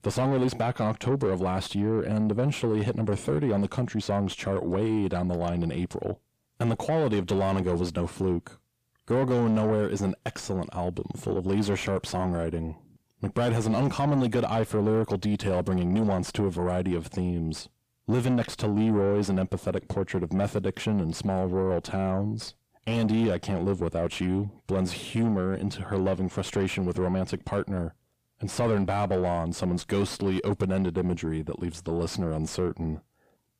The song released back in October of last year and eventually hit number thirty on the country songs chart way down the line in April. And the quality of Delano,ga was no fluke. Girl Going Nowhere is an excellent album full of laser sharp songwriting. McBride has an uncommonly good eye for lyrical detail, bringing nuance to a variety of themes. Livin' Next to Leroy is an empathetic portrait of meth addiction in small rural towns andy i can't live without you blends humor into her loving frustration with a romantic partner and southern babylon summons ghostly open-ended imagery that leaves the listener uncertain.